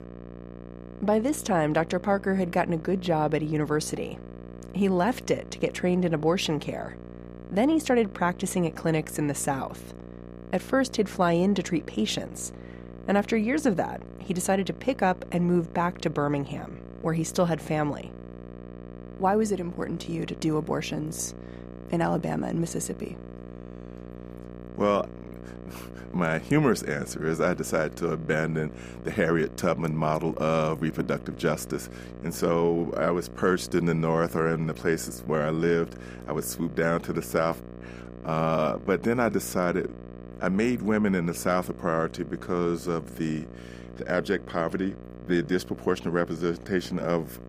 by this time dr parker had gotten a good job at a university he left it to get trained in abortion care then he started practicing at clinics in the south at first he'd fly in to treat patients and after years of that he decided to pick up and move back to birmingham where he still had family why was it important to you to do abortions in alabama and mississippi. Well, my humorous answer is I decided to abandon the Harriet Tubman model of reproductive justice. And so I was perched in the North or in the places where I lived. I would swoop down to the South. Uh, but then I decided I made women in the South a priority because of the, the abject poverty, the disproportionate representation of